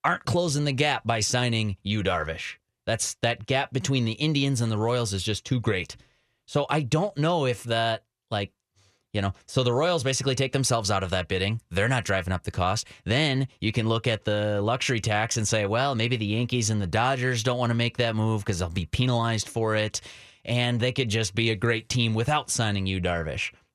aren't closing the gap by signing you darvish that's that gap between the indians and the royals is just too great so i don't know if that you know, so the Royals basically take themselves out of that bidding. They're not driving up the cost. Then you can look at the luxury tax and say, well, maybe the Yankees and the Dodgers don't want to make that move because they'll be penalized for it. And they could just be a great team without signing you, Darvish.